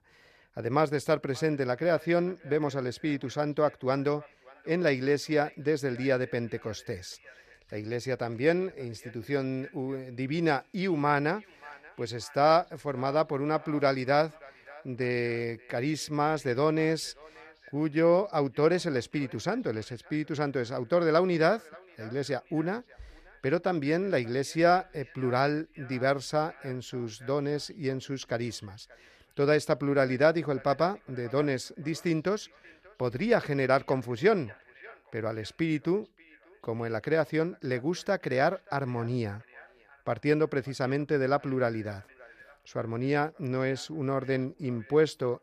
Además de estar presente en la creación, vemos al Espíritu Santo actuando en la Iglesia desde el día de Pentecostés. La Iglesia también, institución divina y humana, pues está formada por una pluralidad de carismas, de dones, cuyo autor es el Espíritu Santo. El Espíritu Santo es autor de la unidad, la Iglesia una, pero también la Iglesia plural, diversa en sus dones y en sus carismas. Toda esta pluralidad, dijo el Papa, de dones distintos, podría generar confusión, pero al Espíritu, como en la creación, le gusta crear armonía. Partiendo precisamente de la pluralidad. Su armonía no es un orden impuesto